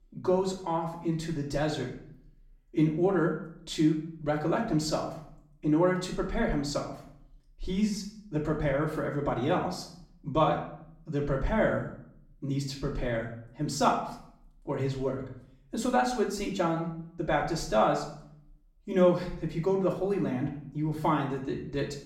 goes off into the desert in order to recollect himself, in order to prepare himself. he's the preparer for everybody else, but the preparer needs to prepare himself for his work. and so that's what st. john the baptist does. you know, if you go to the holy land, you will find that the, that